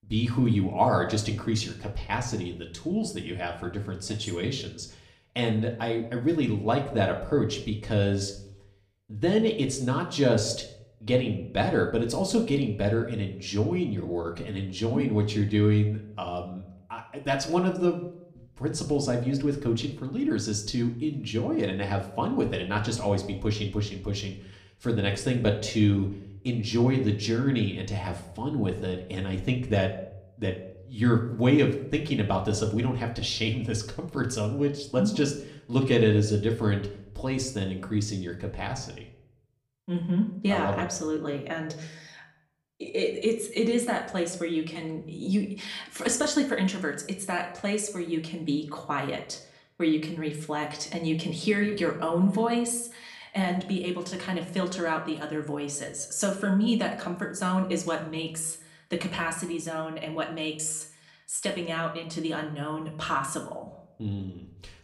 be who you are, just increase your capacity and the tools that you have for different situations. And I I really like that approach because then it's not just getting better but it's also getting better and enjoying your work and enjoying what you're doing um, I, that's one of the principles i've used with coaching for leaders is to enjoy it and to have fun with it and not just always be pushing pushing pushing for the next thing but to enjoy the journey and to have fun with it and i think that that your way of thinking about this of we don't have to shame this comfort zone which let's mm-hmm. just look at it as a different place than increasing your capacity. Mm-hmm. Yeah, it. absolutely. And it, it's it is that place where you can you for, especially for introverts, it's that place where you can be quiet. Where you can reflect and you can hear your own voice and be able to kind of filter out the other voices. So, for me, that comfort zone is what makes the capacity zone and what makes stepping out into the unknown possible. Mm.